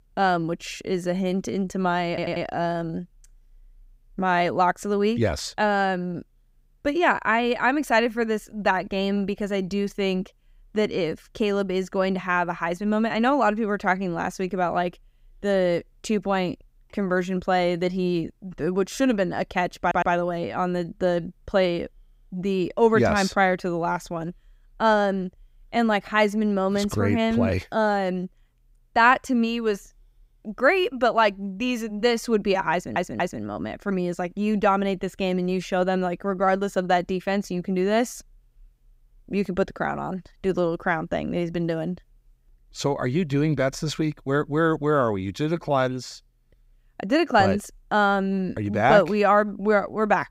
um which is a hint into my um my locks of the week yes um but yeah i i'm excited for this that game because i do think that if Caleb is going to have a Heisman moment i know a lot of people were talking last week about like the 2 point Conversion play that he, which should have been a catch, by the way, on the the play, the overtime yes. prior to the last one, um, and like Heisman moments for him, play. um, that to me was great, but like these, this would be a Heisman moment for me. Is like you dominate this game and you show them, like regardless of that defense, you can do this. You can put the crown on, do the little crown thing that he's been doing. So, are you doing bets this week? Where where where are we? You did a cleanse i did a cleanse but, um are you back but we are we're, we're